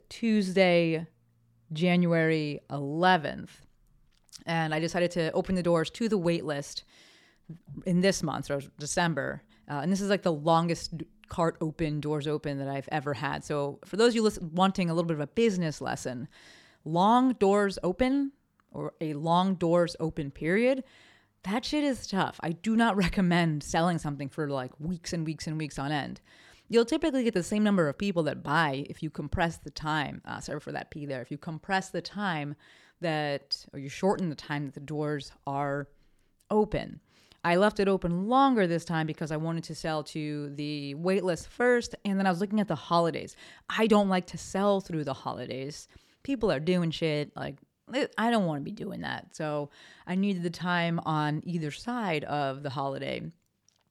Tuesday, January 11th. And I decided to open the doors to the waitlist. In this month, so December, uh, and this is like the longest cart open, doors open that I've ever had. So, for those of you wanting a little bit of a business lesson, long doors open or a long doors open period, that shit is tough. I do not recommend selling something for like weeks and weeks and weeks on end. You'll typically get the same number of people that buy if you compress the time. Uh, sorry for that P there. If you compress the time that, or you shorten the time that the doors are open. I left it open longer this time because I wanted to sell to the waitlist first. And then I was looking at the holidays. I don't like to sell through the holidays. People are doing shit. Like, I don't want to be doing that. So I needed the time on either side of the holiday